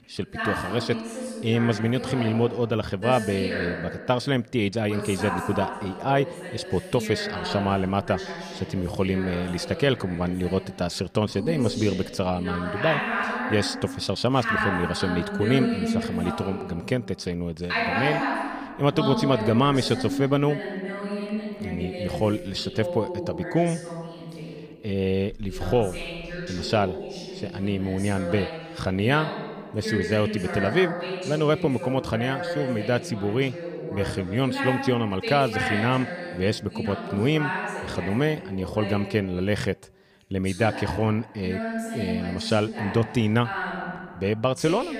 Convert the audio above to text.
של פיתוח הרשת. הם מזמינים אתכם ללמוד עוד על החברה באתר שלהם THINKZ.AI, יש פה טופס הרשמה למטה, שאתם יכולים להסתכל, כמובן לראות את הסרטון שדי מסביר בקצרה על מה מדובר. יש טופס הרשמה שאתם יכולים להירשם לעדכונים, אם יש לכם מה לתרום גם כן תציינו את זה. במייל. אם אתם רוצים הדגמה, מי שצופה בנו, אני יכול לשתף פה את הביקום, לבחור, למשל, שאני מעוניין בחניה, ושהוא יזהה אותי בתל אביב, ואני רואה פה מקומות חניה, שוב, מידע ציבורי בחניון שלום ציון המלכה, זה חינם ויש מקומות פנויים וכדומה. אני יכול גם כן ללכת למידע ככון, למשל, עמדות טעינה בברצלונה.